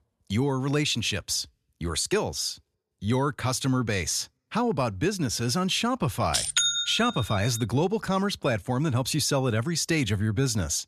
Your relationships, your skills, your customer base. How about businesses on Shopify? Shopify is the global commerce platform that helps you sell at every stage of your business.